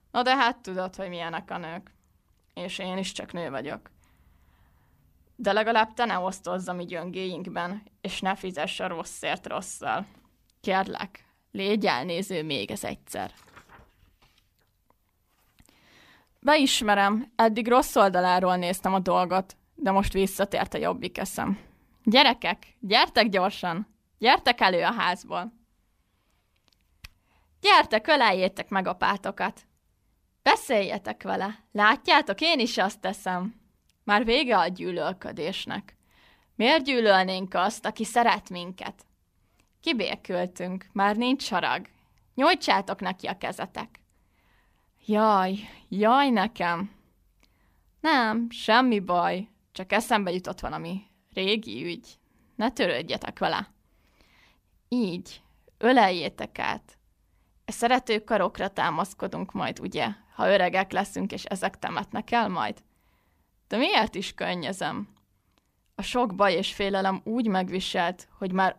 Na de hát tudod, hogy milyenek a nők. És én is csak nő vagyok de legalább te ne osztozz a és ne fizess a rosszért rosszal. Kérlek, légy elnéző még ez egyszer. Beismerem, eddig rossz oldaláról néztem a dolgot, de most visszatért a jobbik eszem. Gyerekek, gyertek gyorsan! Gyertek elő a házból! Gyertek, öleljétek meg a pátokat! Beszéljetek vele! Látjátok, én is azt teszem! Már vége a gyűlölködésnek. Miért gyűlölnénk azt, aki szeret minket? Kibélkültünk, már nincs sarag. Nyújtsátok neki a kezetek. Jaj, jaj nekem. Nem, semmi baj, csak eszembe jutott valami. Régi ügy, ne törődjetek vele. Így, öleljétek át. E szeretők karokra támaszkodunk majd, ugye? Ha öregek leszünk, és ezek temetnek el majd. De miért is könnyezem? A sok baj és félelem úgy megviselt, hogy már